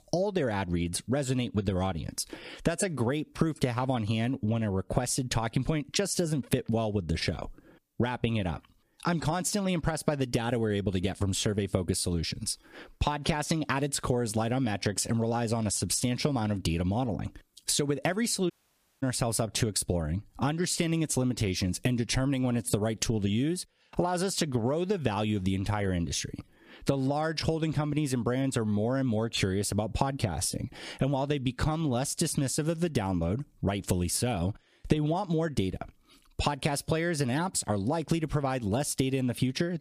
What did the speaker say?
all their ad reads resonate with their audience. That's a great proof to have on hand when a requested talking point just doesn't fit well with the show. Wrapping it up, I'm constantly impressed by the data we're able to get from survey focused solutions. Podcasting at its core is light on metrics and relies on a substantial amount of data modeling. So, with every solution open ourselves up to exploring, understanding its limitations and determining when it's the right tool to use allows us to grow the value of the entire industry. The large holding companies and brands are more and more curious about podcasting. And while they become less dismissive of the download, rightfully so, they want more data. Podcast players and apps are likely to provide less data in the future